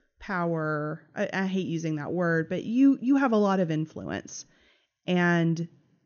power. I, I hate using that word, but you you have a lot of influence. and